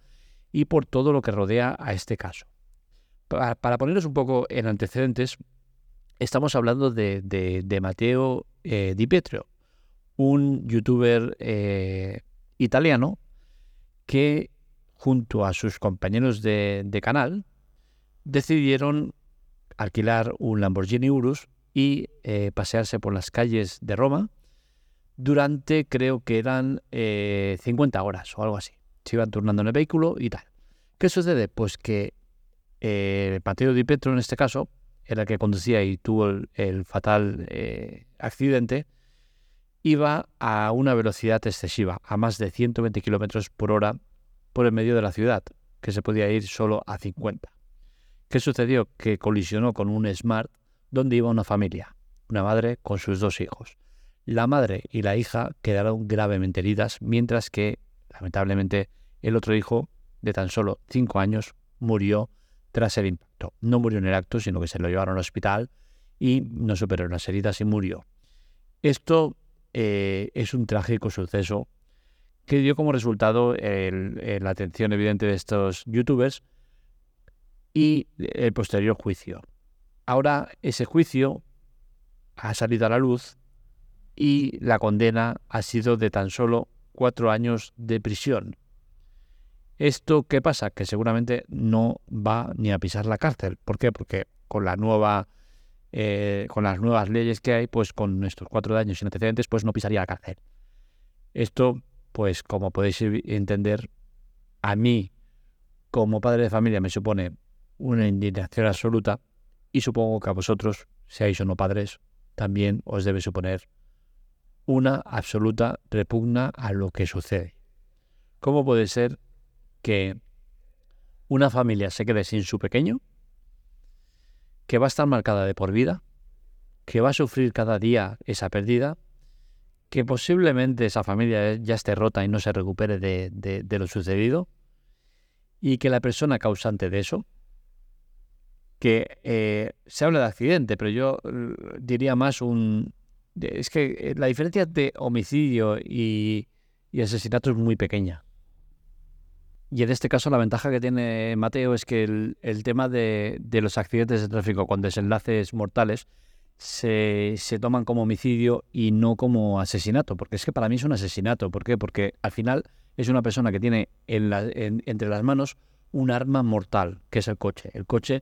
y por todo lo que rodea a este caso. Para, para ponerlos un poco en antecedentes, estamos hablando de, de, de Matteo eh, Di Pietro, un youtuber eh, italiano, que, junto a sus compañeros de, de canal, decidieron alquilar un Lamborghini Urus y eh, pasearse por las calles de Roma. Durante creo que eran eh, 50 horas o algo así. Se iban turnando en el vehículo y tal. ¿Qué sucede? Pues que el eh, patio Di Petro, en este caso, era el que conducía y tuvo el, el fatal eh, accidente, iba a una velocidad excesiva, a más de 120 kilómetros por hora por el medio de la ciudad, que se podía ir solo a 50. ¿Qué sucedió? Que colisionó con un smart donde iba una familia, una madre con sus dos hijos. La madre y la hija quedaron gravemente heridas, mientras que, lamentablemente, el otro hijo de tan solo cinco años murió tras el impacto. No murió en el acto, sino que se lo llevaron al hospital y no superó las heridas y murió. Esto eh, es un trágico suceso que dio como resultado la el, el atención, evidente, de estos youtubers y el posterior juicio. Ahora, ese juicio ha salido a la luz y la condena ha sido de tan solo cuatro años de prisión. Esto qué pasa que seguramente no va ni a pisar la cárcel. ¿Por qué? porque con la nueva, eh, con las nuevas leyes que hay, pues con nuestros cuatro años sin antecedentes, pues no pisaría la cárcel. Esto, pues, como podéis entender, a mí, como padre de familia, me supone una indignación absoluta, y supongo que a vosotros, seáis o no padres, también os debe suponer una absoluta repugna a lo que sucede. ¿Cómo puede ser que una familia se quede sin su pequeño? ¿Que va a estar marcada de por vida? ¿Que va a sufrir cada día esa pérdida? ¿Que posiblemente esa familia ya esté rota y no se recupere de, de, de lo sucedido? ¿Y que la persona causante de eso? ¿Que eh, se habla de accidente? Pero yo diría más un... Es que la diferencia entre homicidio y, y asesinato es muy pequeña. Y en este caso, la ventaja que tiene Mateo es que el, el tema de, de los accidentes de tráfico con desenlaces mortales se, se toman como homicidio y no como asesinato. Porque es que para mí es un asesinato. ¿Por qué? Porque al final es una persona que tiene en la, en, entre las manos un arma mortal, que es el coche. El coche